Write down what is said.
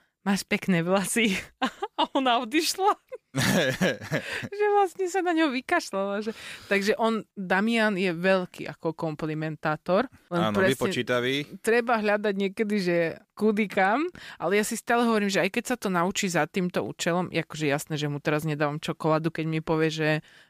Máš pekné vlasy a ona odišla. že vlastne sa na ňu Že... Takže on, Damian, je veľký ako komplimentátor. Áno, vypočítavý. Treba hľadať niekedy, že kudy kam. ale ja si stále hovorím, že aj keď sa to naučí za týmto účelom, akože je jasné, že mu teraz nedávam čokoladu, keď mi povie, že